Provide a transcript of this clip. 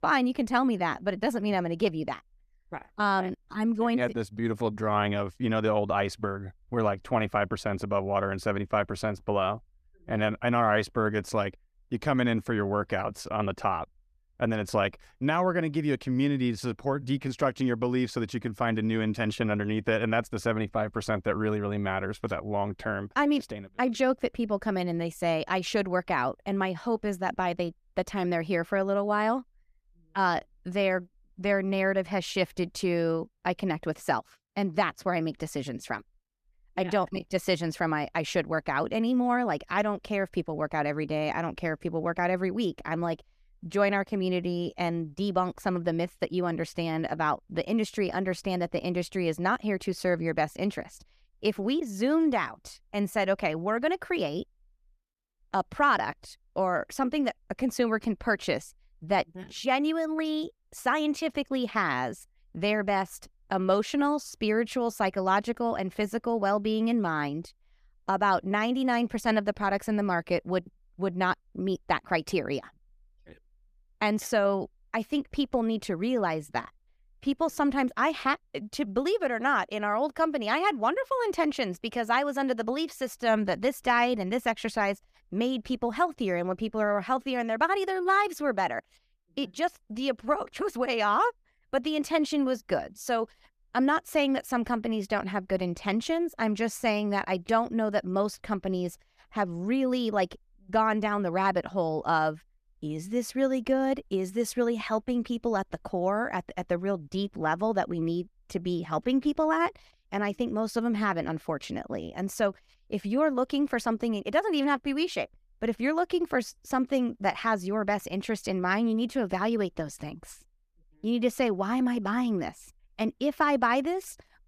you can tell me that but it doesn't mean i'm going to give you that Right. um right. i'm going and to get this beautiful drawing of you know the old iceberg we're like 25% above water and 75% below and then in, in our iceberg it's like you coming in for your workouts on the top and then it's like, now we're going to give you a community to support deconstructing your beliefs, so that you can find a new intention underneath it. And that's the seventy-five percent that really, really matters for that long term. I mean, sustainability. I joke that people come in and they say, "I should work out." And my hope is that by the, the time they're here for a little while, uh, their their narrative has shifted to, "I connect with self," and that's where I make decisions from. Yeah, I don't funny. make decisions from, I, "I should work out" anymore. Like, I don't care if people work out every day. I don't care if people work out every week. I'm like join our community and debunk some of the myths that you understand about the industry understand that the industry is not here to serve your best interest if we zoomed out and said okay we're going to create a product or something that a consumer can purchase that mm-hmm. genuinely scientifically has their best emotional spiritual psychological and physical well-being in mind about 99% of the products in the market would would not meet that criteria and so I think people need to realize that people sometimes I had to believe it or not in our old company I had wonderful intentions because I was under the belief system that this diet and this exercise made people healthier and when people are healthier in their body their lives were better. It just the approach was way off, but the intention was good. So I'm not saying that some companies don't have good intentions. I'm just saying that I don't know that most companies have really like gone down the rabbit hole of. Is this really good? Is this really helping people at the core, at the, at the real deep level that we need to be helping people at? And I think most of them haven't, unfortunately. And so if you're looking for something, it doesn't even have to be we shape, but if you're looking for something that has your best interest in mind, you need to evaluate those things. You need to say, why am I buying this? And if I buy this,